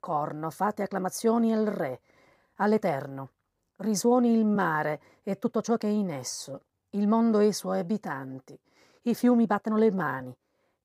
corno fate acclamazioni al Re, all'Eterno, risuoni il mare e tutto ciò che è in esso, il mondo e i suoi abitanti, i fiumi battono le mani,